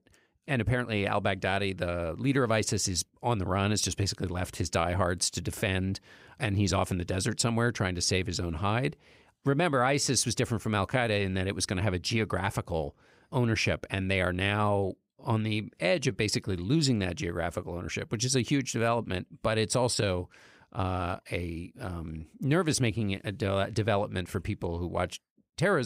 and apparently al-baghdadi the leader of isis is on the run has just basically left his diehards to defend and he's off in the desert somewhere trying to save his own hide remember isis was different from al-qaeda in that it was going to have a geographical ownership and they are now on the edge of basically losing that geographical ownership which is a huge development but it's also uh, a um, nervous making de- development for people who watch